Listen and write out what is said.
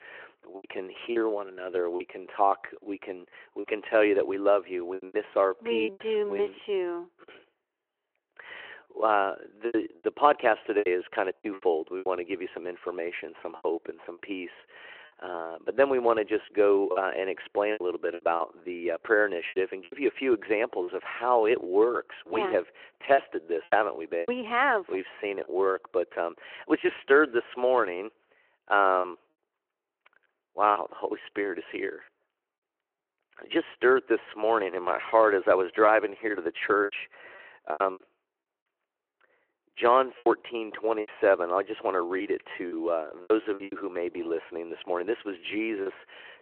we can hear one another. We can talk. We can we can tell you that we love you. We miss our people We peeps. do we miss m- you. Uh, the the podcast today is kind of twofold. We want to give you some information, some hope, and some peace. Uh, but then we want to just go uh, and explain a little bit about the uh, prayer initiative and give you a few examples of how it works. Yeah. We have tested this, haven't we, babe? We have. We've seen it work. But um, it was just stirred this morning. Um, wow, the Holy Spirit is here. It just stirred this morning in my heart as I was driving here to the church. Um, John 14:27, I just want to read it to uh, those of you who may be listening this morning. This was Jesus